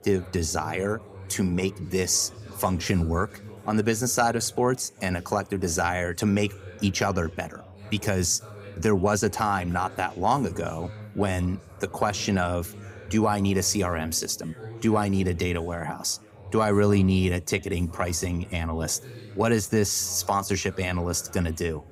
desire to make this function work on the business side of sports and a collective desire to make each other better because there was a time not that long ago when the question of, do I need a CRM system? Do I need a data warehouse? Do I really need a ticketing pricing analyst? What is this sponsorship analyst going to do?